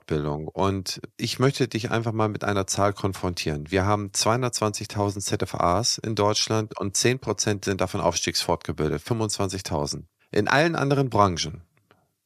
Und ich möchte dich einfach mal mit einer Zahl konfrontieren. Wir haben 220.000 ZFAs in Deutschland und 10% sind davon aufstiegsfortgebildet. 25.000. In allen anderen Branchen.